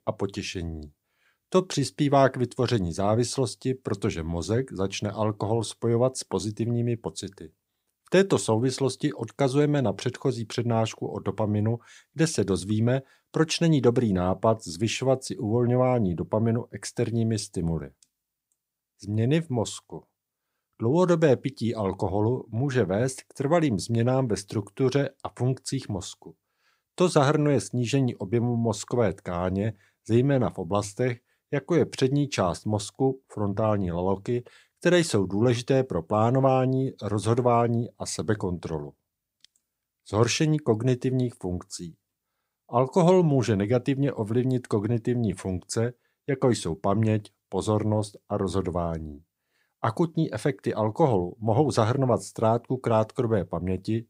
a potěšení. To přispívá k vytvoření závislosti, protože mozek začne alkohol spojovat s pozitivními pocity. V této souvislosti odkazujeme na předchozí přednášku o dopaminu, kde se dozvíme, proč není dobrý nápad zvyšovat si uvolňování dopaminu externími stimuly. Změny v mozku. Dlouhodobé pití alkoholu může vést k trvalým změnám ve struktuře a funkcích mozku. To zahrnuje snížení objemu mozkové tkáně, zejména v oblastech, jako je přední část mozku, frontální laloky, které jsou důležité pro plánování, rozhodování a sebekontrolu. Zhoršení kognitivních funkcí Alkohol může negativně ovlivnit kognitivní funkce, jako jsou paměť, pozornost a rozhodování. Akutní efekty alkoholu mohou zahrnovat ztrátku krátkodobé paměti,